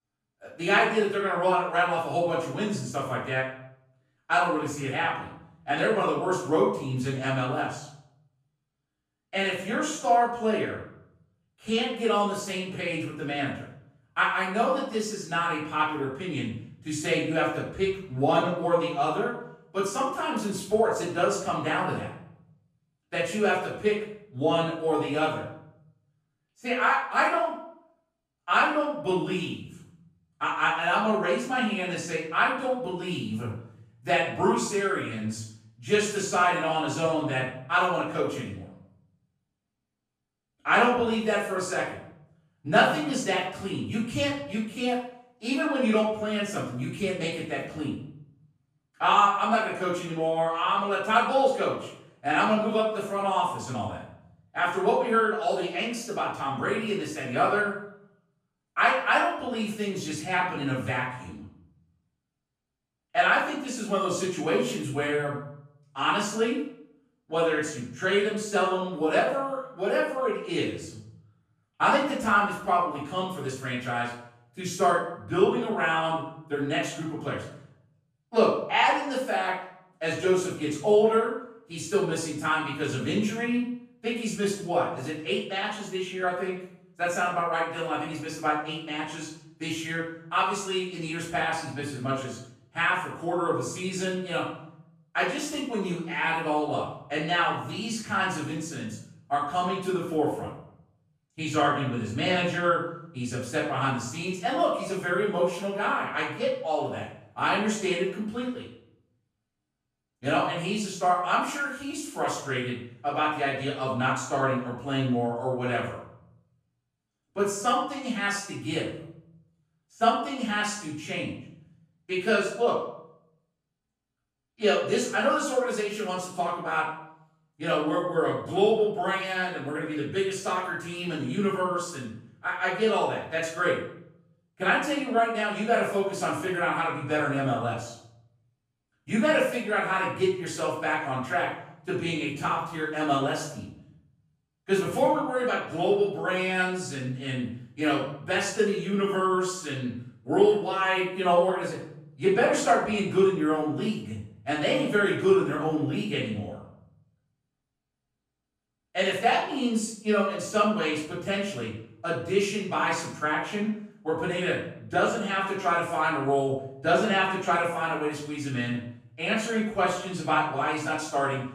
the idea that they're going to rattle off a whole bunch of wins and stuff like that, I don't really see it happening. And they're one of the worst road teams in MLS. And if your star player can't get on the same page with the manager, I know that this is not a popular opinion to say you have to pick one or the other, but sometimes in sports, it does come down to that. That you have to pick one or the other. See, I, I don't, I don't believe, I, I and I'm gonna raise my hand and say, I don't believe that Bruce Arians just decided on his own that I don't want to coach anymore. I don't believe that for a second. Nothing is that clean. You can't, you can't, even when you don't plan something, you can't make it that clean. Uh, I'm not gonna coach anymore. I'm gonna let Todd Bowles coach. And I'm going to move up to the front office and all that. After what we heard, all the angst about Tom Brady and this, that, and the other, I, I don't believe things just happen in a vacuum. And I think this is one of those situations where, honestly, whether it's you trade them, sell them, whatever, whatever it is, I think the time has probably come for this franchise to start building around their next group of players. Look, add in the fact as Joseph gets older, He's still missing time because of injury. I think he's missed what? Is it eight matches this year? I think. Does that sound about right, Dylan? I think he's missed about eight matches this year. Obviously, in the years past, he's missed as much as half or quarter of a season. You know, I just think when you add it all up, and now these kinds of incidents are coming to the forefront. He's arguing with his manager, he's upset behind the scenes. And look, he's a very emotional guy. I get all of that, I understand it completely. You know, and he's a star. I'm sure he's frustrated about the idea of not starting or playing more or whatever. But something has to give, something has to change. Because, look, you know, this I know this organization wants to talk about, you know, we're, we're a global brand and we're going to be the biggest soccer team in the universe. And I, I get all that. That's great. Can I tell you right now, you got to focus on figuring out how to be better in MLS. You got to figure out how to get yourself back on track to being a top tier MLS team, because before we worry about global brands and, and you know best in the universe and worldwide you know organization, you better start being good in your own league. And they ain't very good in their own league anymore. And if that means you know in some ways potentially addition by subtraction, where Pineda doesn't have to try to find a role, doesn't have to try to find a way to squeeze him in. Answering questions about why he's not starting